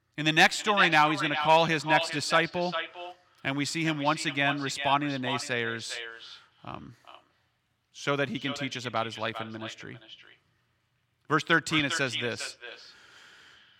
In the next story, now, he's going to call his next disciple, and we see him once again responding to the naysayers um, so that he can teach us about his life and ministry. Verse 13, it says this.